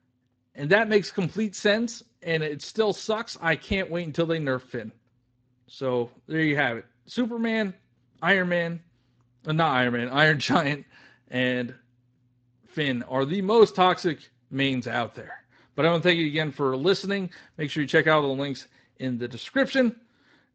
And that makes complete sense and it still sucks. I can't wait until they nerf Finn. So there you have it. Superman iron man uh, not iron man iron giant and finn are the most toxic mains out there but i want to thank you again for listening make sure you check out all the links in the description